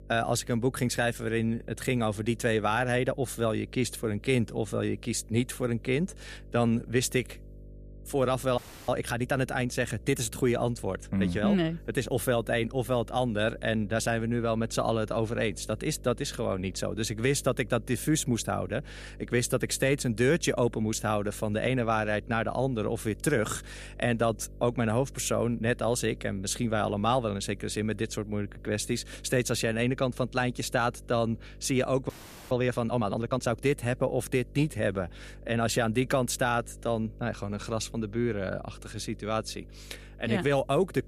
uh, als ik een boek ging schrijven waarin het ging over die twee waarheden, ofwel je kiest voor een kind, ofwel je kiest niet voor een kind, dan wist ik vooraf wel al, ik ga niet aan het eind zeggen, dit is het goede antwoord, hmm. weet je wel? Nee. Het is ofwel het een ofwel het ander en daar zijn we nu wel met z'n allen het over eens. Dat is, dat is gewoon niet zo. Dus ik wist dat ik dat diffuus moest houden. Ik wist dat ik steeds een deurtje open moest houden van de ene waarheid naar de andere of weer terug en dat ook mijn hoofdpersoon, net als ik en misschien wij allemaal wel in zekere zin met dit soort moeilijke kwesties, steeds als je aan de ene kant van het lijntje staat, dan zie je ook wel weer van, oh maar aan de andere kant zou ik dit hebben of dit niet hebben. En als je aan die kant staat, dan nou ja, gewoon een gras van de burenachtige situatie. En ja. ik wil ook de,